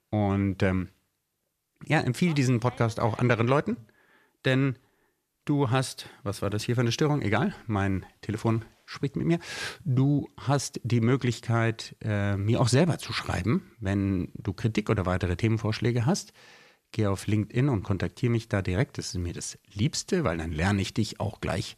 Und ähm, ja, empfehle diesen Podcast auch anderen Leuten. Denn du hast, was war das hier für eine Störung? Egal, mein Telefon spricht mit mir. Du hast die Möglichkeit, äh, mir auch selber zu schreiben, wenn du Kritik oder weitere Themenvorschläge hast. Geh auf LinkedIn und kontaktiere mich da direkt. Das ist mir das Liebste, weil dann lerne ich dich auch gleich